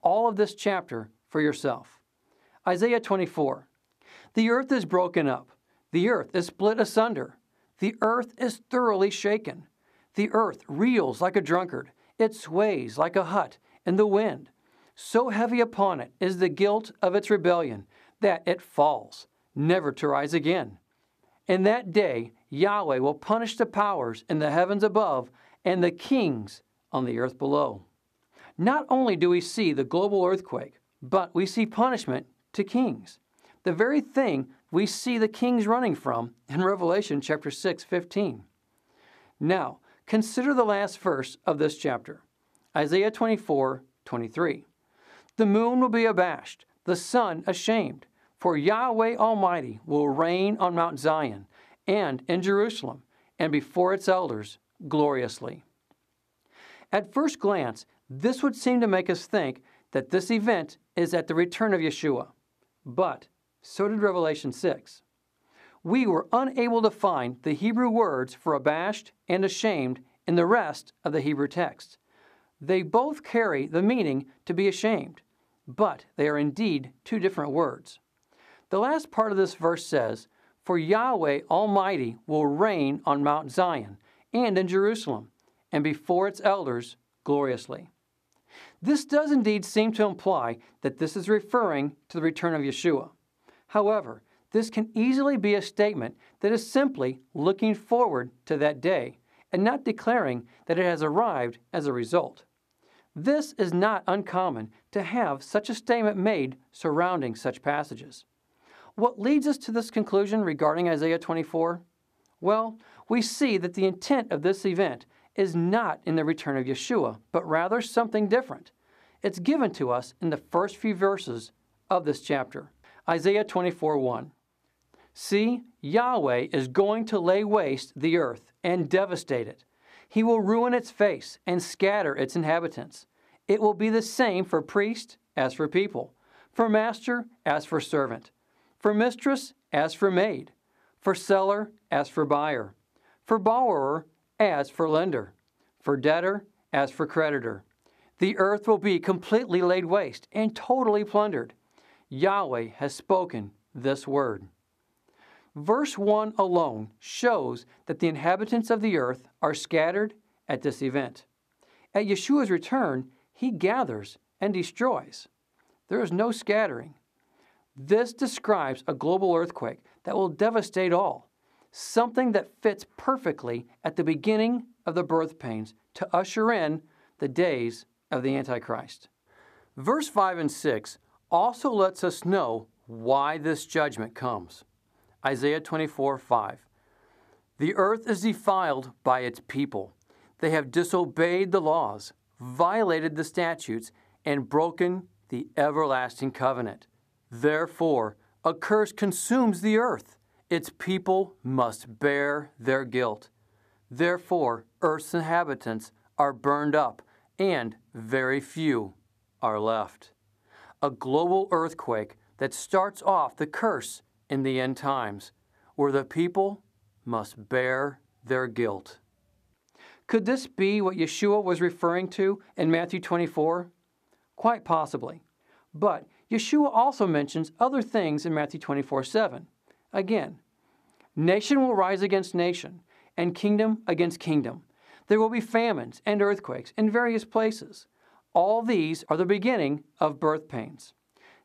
all of this chapter for yourself. Isaiah 24. The earth is broken up. The earth is split asunder. The earth is thoroughly shaken. The earth reels like a drunkard. It sways like a hut in the wind. So heavy upon it is the guilt of its rebellion that it falls, never to rise again. In that day, Yahweh will punish the powers in the heavens above and the kings on the earth below. Not only do we see the global earthquake, but we see punishment to kings. The very thing we see the kings running from in revelation chapter 6:15 now consider the last verse of this chapter isaiah 24:23 the moon will be abashed the sun ashamed for yahweh almighty will reign on mount zion and in jerusalem and before its elders gloriously at first glance this would seem to make us think that this event is at the return of yeshua but so did revelation 6 we were unable to find the hebrew words for abashed and ashamed in the rest of the hebrew text they both carry the meaning to be ashamed but they are indeed two different words the last part of this verse says for yahweh almighty will reign on mount zion and in jerusalem and before its elders gloriously this does indeed seem to imply that this is referring to the return of yeshua However, this can easily be a statement that is simply looking forward to that day and not declaring that it has arrived as a result. This is not uncommon to have such a statement made surrounding such passages. What leads us to this conclusion regarding Isaiah 24? Well, we see that the intent of this event is not in the return of Yeshua, but rather something different. It's given to us in the first few verses of this chapter. Isaiah 24:1 See, Yahweh is going to lay waste the earth and devastate it. He will ruin its face and scatter its inhabitants. It will be the same for priest as for people, for master as for servant, for mistress as for maid, for seller as for buyer, for borrower as for lender, for debtor as for creditor. The earth will be completely laid waste and totally plundered. Yahweh has spoken this word. Verse 1 alone shows that the inhabitants of the earth are scattered at this event. At Yeshua's return, he gathers and destroys. There is no scattering. This describes a global earthquake that will devastate all, something that fits perfectly at the beginning of the birth pains to usher in the days of the Antichrist. Verse 5 and 6 also lets us know why this judgment comes isaiah 24 5 the earth is defiled by its people they have disobeyed the laws violated the statutes and broken the everlasting covenant therefore a curse consumes the earth its people must bear their guilt therefore earth's inhabitants are burned up and very few are left a global earthquake that starts off the curse in the end times where the people must bear their guilt could this be what yeshua was referring to in Matthew 24 quite possibly but yeshua also mentions other things in Matthew 24:7 again nation will rise against nation and kingdom against kingdom there will be famines and earthquakes in various places all these are the beginning of birth pains.